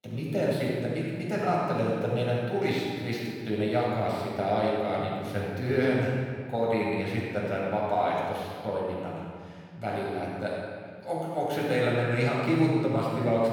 miten sitten, miten ajattelet, että meidän tulisi kristittyinä jakaa sitä aikaa niin kuin sen työn, kodin ja sitten tämän vapaaehtoistoiminnan välillä, että on, onko se teillä mennyt ihan kivuttomasti vai onko